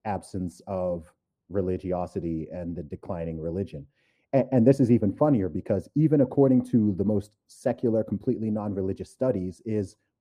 absence of religiosity and the declining religion. And this is even funnier because even according to the most secular, completely non-religious studies, is